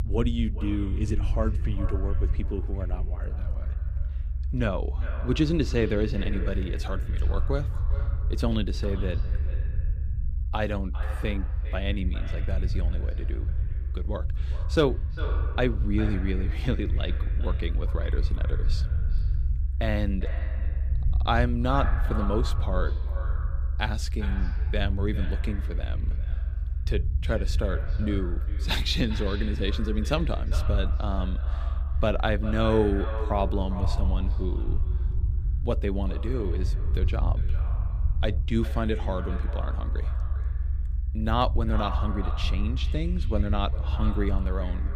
what do you do? Is it hard for you to work with people who are not wired that way? No. Which isn't to say there isn't anybody it's hard for me to work with. It's only to say that i don't think by any means like that is the only way to do good work. so i really, really, really like working with writers and editors. and i'm not for the most part asking them or even looking for them to try to start new sections or organizations. i mean, sometimes, but, um, but i have no problem with someone who what they want to do is their job. i do find it hard when people aren't hungry not when they're not hungry to change things, when they're not hungry on their own